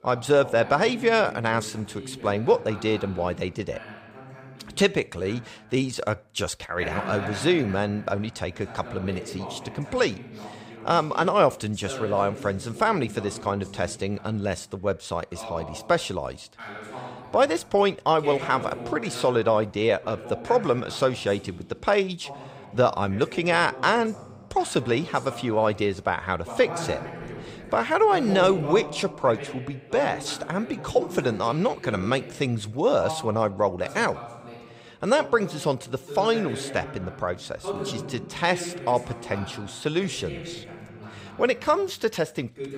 I observe their behavior and ask them to explain what they did and why they did it. Typically, these are just carried out over Zoom and only take a couple of minutes each to complete. Um, and I often just rely on friends and family for this kind of testing, unless the website is highly specialized. By this point, I will have a pretty solid idea of the problem associated with the page that I'm looking at and possibly have a few ideas about how to fix it. But how do I know which approach will be best and be confident that I'm not going to make things worse when I roll it out? And that brings us on to the final step in the process, which is to test our potential solutions. When it comes to testing